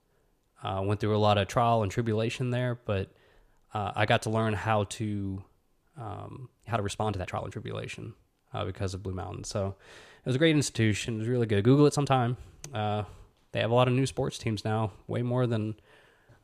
uh, went through a lot of trial and tribulation there. But uh, I got to learn how to um, how to respond to that trial and tribulation uh, because of Blue Mountain. So it was a great institution. It was really good. Google it sometime. Uh, they have a lot of new sports teams now, way more than